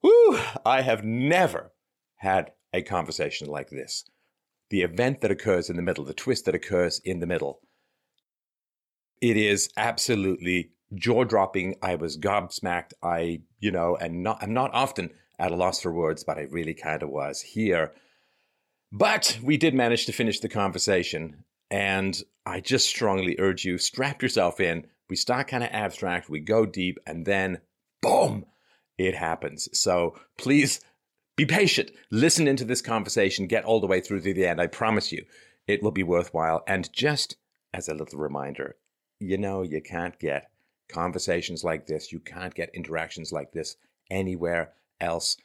whew, I have never had a conversation like this. The event that occurs in the middle, the twist that occurs in the middle—it is absolutely jaw-dropping. I was gobsmacked. I, you know, and not, I'm not often at a loss for words, but I really kind of was here but we did manage to finish the conversation and i just strongly urge you strap yourself in we start kind of abstract we go deep and then boom it happens so please be patient listen into this conversation get all the way through to the end i promise you it will be worthwhile and just as a little reminder you know you can't get conversations like this you can't get interactions like this anywhere else